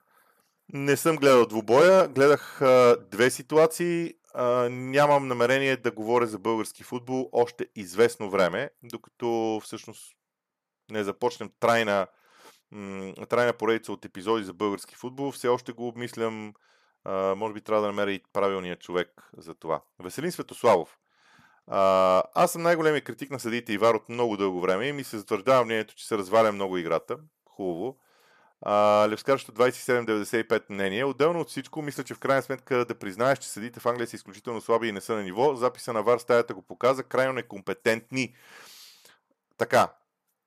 Не съм гледал двубоя, гледах а, две ситуации. Нямам намерение да говоря за български футбол още известно време, докато всъщност не започнем трайна, трайна поредица от епизоди за български футбол. Все още го обмислям. Може би трябва да намеря и правилният човек за това. Веселин Светославов. Аз съм най-големият критик на съдите Ивар от много дълго време и ми се затвърждава мнението, че се разваля много играта. Хубаво. Uh, Левскарщо 2795, не е Отделно от всичко, мисля, че в крайна сметка да, да признаеш, че съдите в Англия са изключително слаби и не са на ниво. Записа на вар стаята го показа. Крайно некомпетентни. Така.